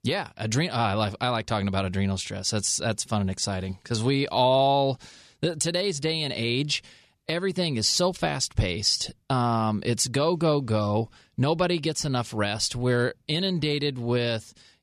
Yeah, adrenal. I like, I like talking about adrenal stress. That's that's fun and exciting because we all today's day and age, everything is so fast paced. Um, it's go go go. Nobody gets enough rest. We're inundated with